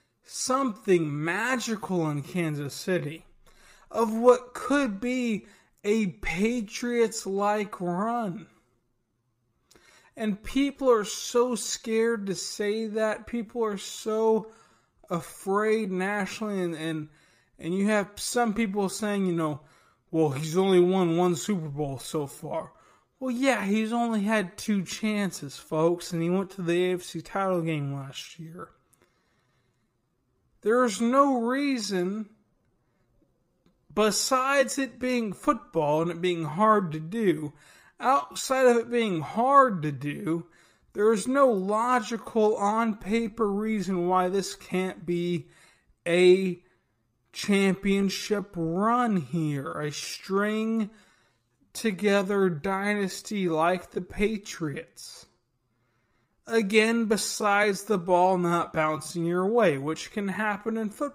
something magical in kansas city of what could be a patriots like run and people are so scared to say that people are so afraid nationally and, and and you have some people saying you know well he's only won one super bowl so far well yeah he's only had two chances folks and he went to the afc title game last year there's no reason Besides it being football and it being hard to do, outside of it being hard to do, there's no logical on paper reason why this can't be a championship run here, a string together dynasty like the Patriots. Again, besides the ball not bouncing your way, which can happen in